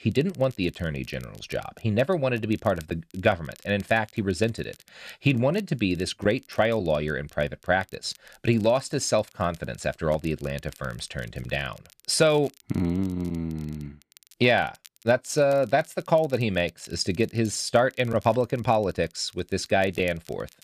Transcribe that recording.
he didn't want the attorney general's job he never wanted to be part of the government and in fact he resented it he'd wanted to be this great trial lawyer in private practice but he lost his self-confidence after all the atlanta firms turned him down so mm. yeah that's uh, that's the call that he makes is to get his start in Republican politics with this guy Danforth.